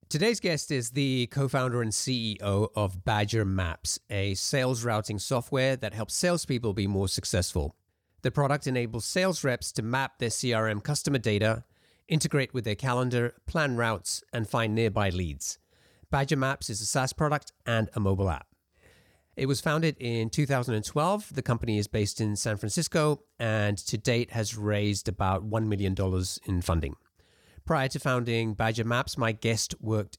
Today's guest is the co founder and CEO of Badger Maps, a sales routing software that helps salespeople be more successful. The product enables sales reps to map their CRM customer data, integrate with their calendar, plan routes, and find nearby leads badger maps is a saas product and a mobile app it was founded in 2012 the company is based in san francisco and to date has raised about $1 million in funding prior to founding badger maps my guest worked